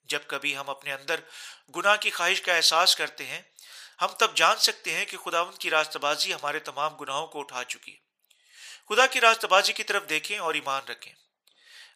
جب کبھی ہم اپنے اندر گناہ کی خواہش کا احساس کرتے ہیں ہم تب جان سکتے ہیں کہ خداون کی راست بازی ہمارے تمام گناہوں کو اٹھا چکی ہے خدا کی رازت بازی کی طرف دیکھیں اور ایمان رکھیں